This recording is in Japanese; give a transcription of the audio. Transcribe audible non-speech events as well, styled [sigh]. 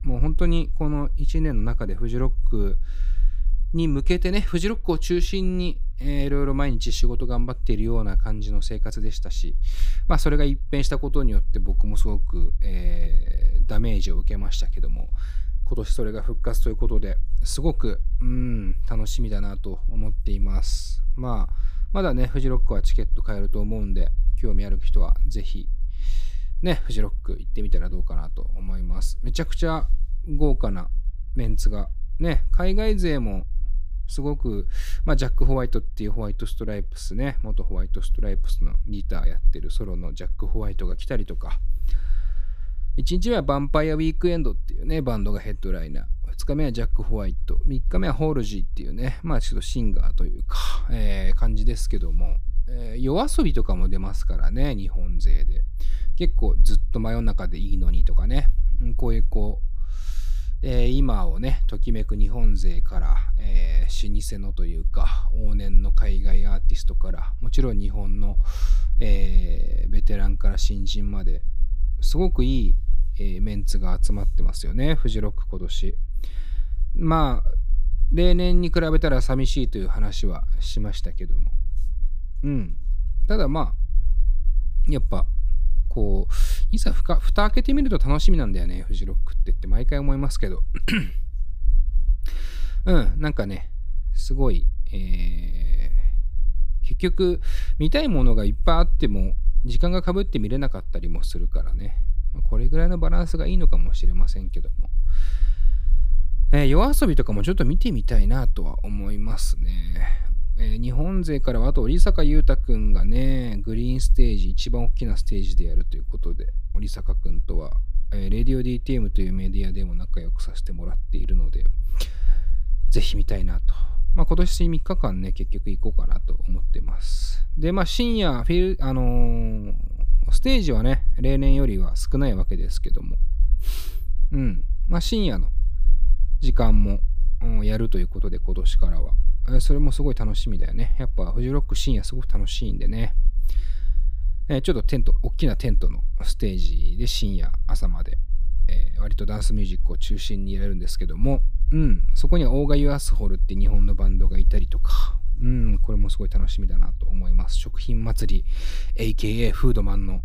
もう本当にこの1年の中でフジロックに向けてね、フジロックを中心に、えー、いろいろ毎日仕事頑張っているような感じの生活でしたし、まあそれが一変したことによって僕もすごく、えー、ダメージを受けましたけども、今年それが復活ということで、すごくうん楽しみだなと思っています、まあまだねフジロックはチケット買えると思うんで興味ある人は是非ねフジロック行ってみたらどうかなと思いますめちゃくちゃ豪華なメンツがね海外勢もすごく、まあ、ジャック・ホワイトっていうホワイトストライプスね元ホワイトストライプスのギターやってるソロのジャック・ホワイトが来たりとか1日目はバンパイアウィークエンドっていうね、バンドがヘッドライナー。2日目はジャック・ホワイト。3日目はホールジーっていうね、まあちょっとシンガーというか、えー、感じですけども、えー。夜遊びとかも出ますからね、日本勢で。結構ずっと真夜中でいいのにとかね。こういうこう、えー、今をね、ときめく日本勢から、えー、老舗のというか、往年の海外アーティストから、もちろん日本の、えー、ベテランから新人まですごくいい、えー、メンツが集ままってますよねフジロック今年まあ例年に比べたら寂しいという話はしましたけどもうんただまあやっぱこういざふか蓋開けてみると楽しみなんだよねフジロックって言って毎回思いますけど [laughs] うんなんかねすごいえー、結局見たいものがいっぱいあっても時間がかぶって見れなかったりもするからねこれぐらいのバランスがいいのかもしれませんけども。えー、YOASOBI とかもちょっと見てみたいなとは思いますね。えー、日本勢からは、あと、折坂裕太くんがね、グリーンステージ、一番大きなステージでやるということで、折坂くんとは、レディオ DTM というメディアでも仲良くさせてもらっているので、ぜひ見たいなと。まあ、今年3日間ね、結局行こうかなと思ってます。で、まあ深夜、フィル、あのー、ステージはね、例年よりは少ないわけですけども、うん。まあ、深夜の時間もやるということで、今年からは。えそれもすごい楽しみだよね。やっぱ、フジロック深夜すごく楽しいんでねえ。ちょっとテント、大きなテントのステージで深夜朝まで、え割とダンスミュージックを中心にやれるんですけども、うん、そこには大賀ユアスホルって日本のバンドがいたりとか、うん、これもすごい楽しみだなと思います。食品祭り、り AKA フードマンの